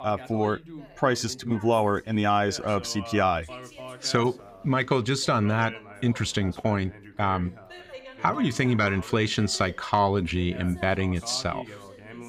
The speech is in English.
uh, for prices to move lower in the eyes of CPI. So, Michael, just on that interesting point, um, how are you thinking about inflation psychology embedding itself?